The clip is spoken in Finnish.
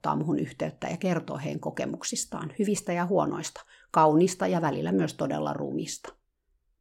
muhun yhteyttä ja kertoo heidän kokemuksistaan, hyvistä ja huonoista, kaunista ja välillä myös todella rumista.